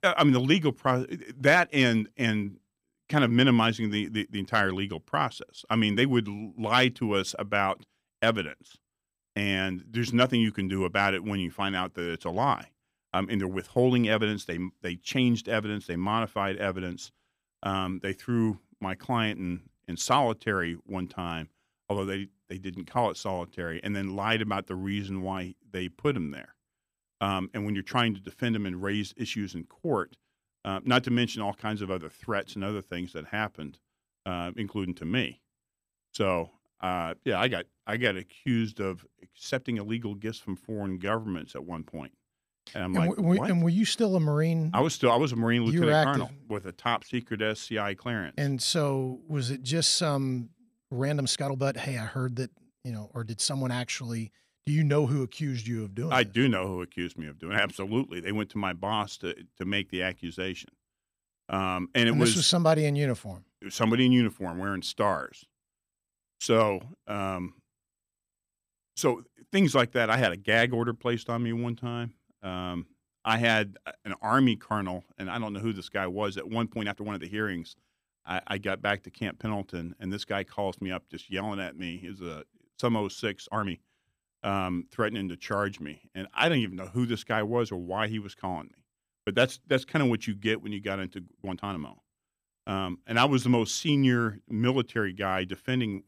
I mean the legal process. That and and kind of minimizing the, the the entire legal process. I mean, they would lie to us about evidence, and there's nothing you can do about it when you find out that it's a lie. I um, mean, they're withholding evidence. They they changed evidence. They modified evidence. Um, they threw my client in in solitary one time. Although they he didn't call it solitary, and then lied about the reason why they put him there. Um, and when you're trying to defend him and raise issues in court, uh, not to mention all kinds of other threats and other things that happened, uh, including to me. So uh, yeah, I got I got accused of accepting illegal gifts from foreign governments at one point. And I'm and like, we, what? and were you still a marine? I was still I was a marine lieutenant colonel with a top secret SCI clearance. And so was it just some random scuttlebutt? Hey, I heard that. You know, or did someone actually? Do you know who accused you of doing? I this? do know who accused me of doing. It. Absolutely, they went to my boss to to make the accusation, um, and it and was, this was somebody in uniform. It was somebody in uniform wearing stars. So, um, so things like that. I had a gag order placed on me one time. Um, I had an army colonel, and I don't know who this guy was. At one point, after one of the hearings, I, I got back to Camp Pendleton, and this guy calls me up, just yelling at me. He's a some 06 Army um, threatening to charge me, and I do not even know who this guy was or why he was calling me. But that's that's kind of what you get when you got into Guantanamo, um, and I was the most senior military guy defending